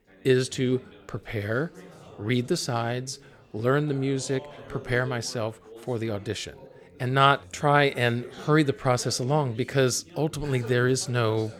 is to prepare, read the sides, Learn the music, prepare myself for the audition, and not try and hurry the process along because ultimately there is no